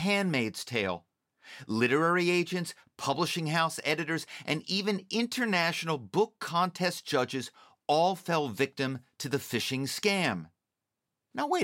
Handmaid's Tale. Literary agents, publishing house editors, and even international book contest judges all fell victim to the phishing scam. Now,